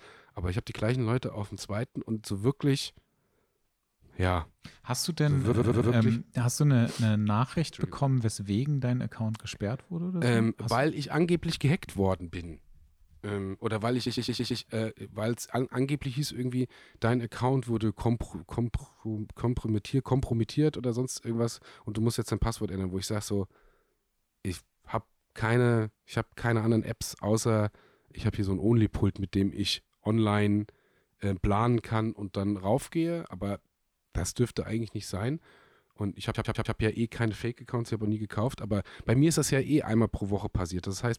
aber ich habe die gleichen Leute auf dem zweiten und so wirklich, ja. Hast du denn, so wirklich, ähm, hast du eine, eine Nachricht bekommen, weswegen dein Account gesperrt wurde? Oder so? ähm, weil du- ich angeblich gehackt worden bin. Ähm, oder weil ich, äh, weil es an, angeblich hieß irgendwie, dein Account wurde kompro- komprom- kompromittiert, kompromittiert oder sonst irgendwas und du musst jetzt dein Passwort ändern, wo ich sage so, ich hab keine ich habe keine anderen Apps außer ich habe hier so ein Only Pult mit dem ich online äh, planen kann und dann raufgehe aber das dürfte eigentlich nicht sein und ich habe ja eh keine Fake Accounts ich habe nie gekauft aber bei mir ist das ja eh einmal pro Woche passiert das